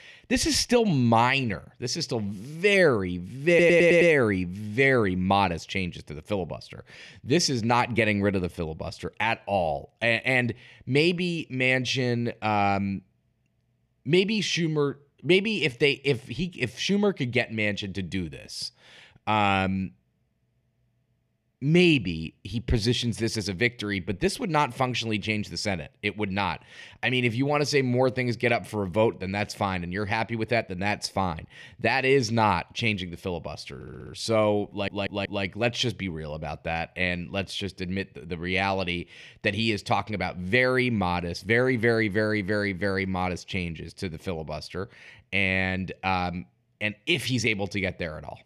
this is still minor. This is still very, very, very modest changes to the filibuster. This is not getting rid of the filibuster at all. And maybe Manchin, um, maybe Schumer, maybe if they if he if Schumer could get Manchin to do this. Um, maybe he positions this as a victory but this would not functionally change the senate it would not i mean if you want to say more things get up for a vote then that's fine and you're happy with that then that's fine that is not changing the filibuster so like let's just be real about that and let's just admit the, the reality that he is talking about very modest very very very very very, very modest changes to the filibuster and, um, and if he's able to get there at all